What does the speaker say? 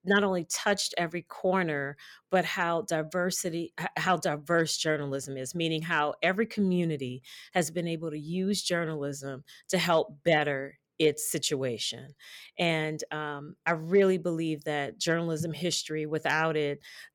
not only touched every corner but how diversity how diverse journalism is meaning how every community has been able to use journalism to help better its situation and um, i really believe that journalism history without it